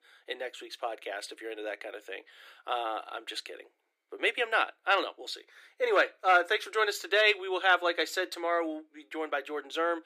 in next week's podcast if you're into that kind of thing uh, i'm just kidding but maybe I'm not. I don't know. We'll see. Anyway, uh, thanks for joining us today. We will have, like I said, tomorrow we'll be joined by Jordan Zerm.